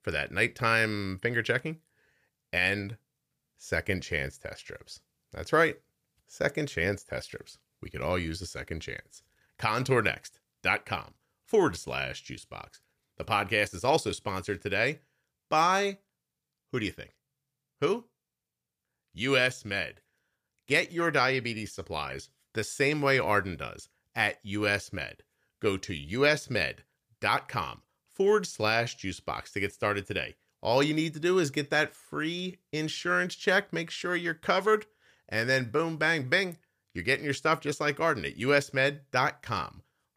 for that nighttime finger checking and second chance test strips that's right second chance test strips we could all use a second chance contour next .com forward slash juicebox. The podcast is also sponsored today by, who do you think? Who? U.S. Med. Get your diabetes supplies the same way Arden does, at U.S. Med. Go to usmed.com forward slash juicebox to get started today. All you need to do is get that free insurance check, make sure you're covered, and then boom, bang, bing, you're getting your stuff just like Arden at usmed.com